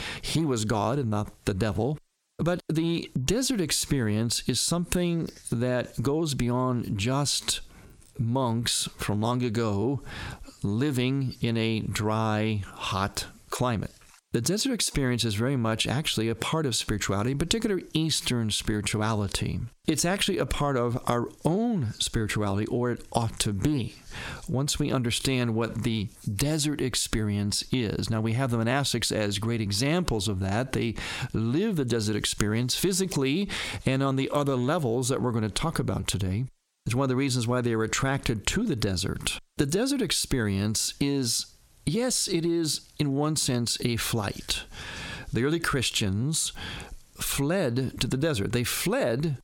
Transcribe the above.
he was God and not the devil. But the desert experience is something that goes beyond just monks from long ago living in a dry, hot climate. The desert experience is very much actually a part of spirituality, in particular, Eastern spirituality. It's actually a part of our own spirituality, or it ought to be. Once we understand what the desert experience is, now we have the monastics as great examples of that. They live the desert experience physically and on the other levels that we're going to talk about today. It's one of the reasons why they are attracted to the desert. The desert experience is yes, it is in one sense a flight. The early Christians fled to the desert. They fled